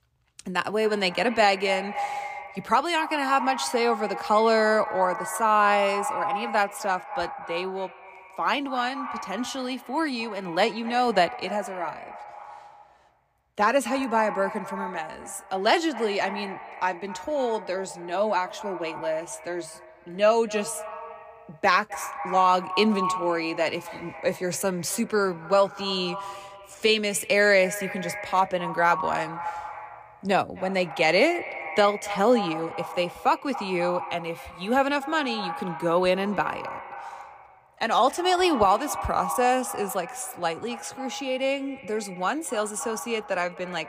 and that way when they get a bag in you probably aren't going to have much say over the color or the size or any of that stuff but they will Find one potentially for you and let you know that it has arrived. That is how you buy a Birkin from Hermes. Allegedly, I mean, I've been told there's no actual wait list. There's no just backlog inventory that if you if you're some super wealthy famous heiress, you can just pop in and grab one. No, when they get it, they'll tell you if they fuck with you and if you have enough money, you can go in and buy it. And ultimately, while this process is like slightly excruciating, there's one sales associate that I've been